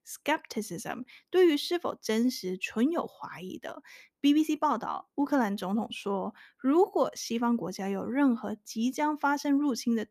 skepticism，对于是否真实存有怀疑的。BBC 报道，乌克兰总统说，如果西方国家有任何即将发生入侵的